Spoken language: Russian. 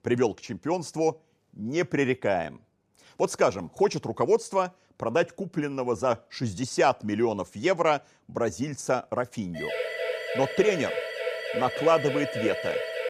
привел к чемпионству, непререкаем. Вот скажем, хочет руководство продать купленного за 60 миллионов евро бразильца Рафиньо. Но тренер накладывает вето,